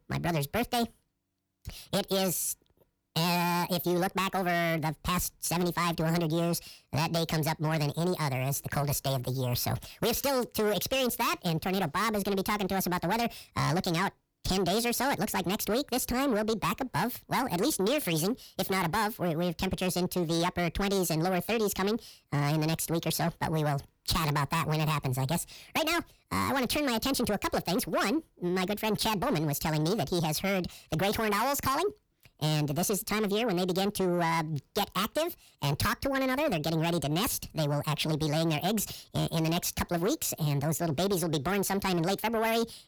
my brother's birthday. It is, uh, if you look back over the past 75 to 100 years, that day comes up more than any other as the coldest day of the year. So we have still to experience that. And Tornado Bob is going to be talking to us about the weather, uh, looking out 10 days or so. It looks like next week, this time, we'll be back above, well, at least near freezing, if not above. We, we have temperatures into the upper 20s and lower 30s coming uh, in the next week or so, but we will. Chat about that when it happens, I guess. Right now, uh, I want to turn my attention to a couple of things. One, my good friend Chad Bowman was telling me that he has heard the great horned owls calling, and this is the time of year when they begin to uh, get active and talk to one another. They're getting ready to nest, they will actually be laying their eggs in, in the next couple of weeks, and those little babies will be born sometime in late February.